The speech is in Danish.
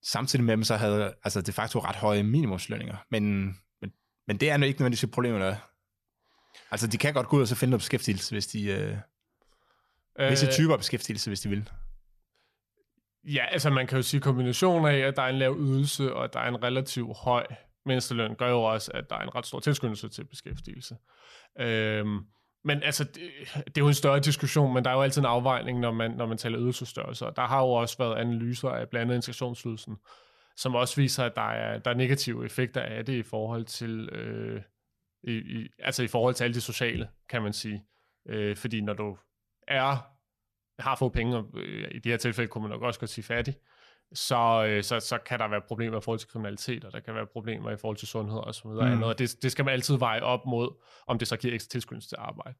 samtidig med dem så havde altså, de facto ret høje minimumslønninger. Men, men, men, det er jo ikke nødvendigvis et problem. Altså, de kan godt gå ud og så finde noget beskæftigelse, hvis de... Øh, øh, beskæftigelse, hvis de vil. Ja, altså man kan jo sige kombinationen af, at der er en lav ydelse og at der er en relativ høj mindsteløn, gør jo også, at der er en ret stor tilskyndelse til beskæftigelse. Øhm, men altså det, det er jo en større diskussion, men der er jo altid en afvejning, når man når man taler ydelsestørrelser. Der har jo også været analyser af blandt andet som også viser, at der er der er negative effekter af det i forhold til øh, i, i, altså i forhold til alt det sociale, kan man sige, øh, fordi når du er har få penge, og i det her tilfælde kunne man nok også godt sige fattig, så, så, så kan der være problemer i forhold til kriminalitet, og der kan være problemer i forhold til sundhed og så videre. Mm. Og noget. Det, det, skal man altid veje op mod, om det så giver ekstra tilskyndelse til arbejde.